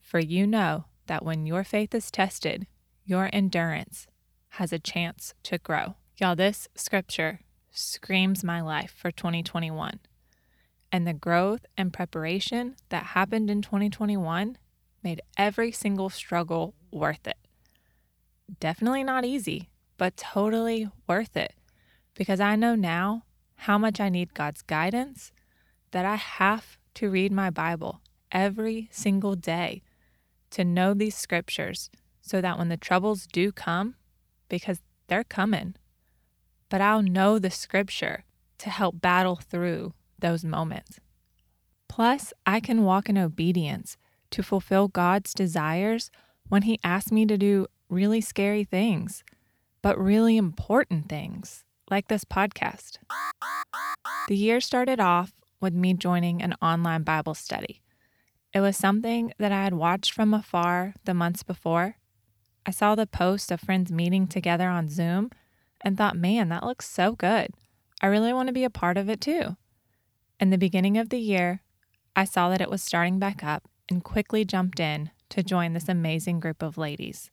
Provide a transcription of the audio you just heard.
for you know that when your faith is tested, your endurance has a chance to grow. Y'all, this scripture screams my life for 2021. And the growth and preparation that happened in 2021 made every single struggle worth it. Definitely not easy, but totally worth it. Because I know now how much I need God's guidance, that I have to read my Bible every single day to know these scriptures so that when the troubles do come, because they're coming, but I'll know the scripture to help battle through. Those moments. Plus, I can walk in obedience to fulfill God's desires when He asked me to do really scary things, but really important things like this podcast. The year started off with me joining an online Bible study. It was something that I had watched from afar the months before. I saw the post of friends meeting together on Zoom and thought, man, that looks so good. I really want to be a part of it too. In the beginning of the year, I saw that it was starting back up and quickly jumped in to join this amazing group of ladies.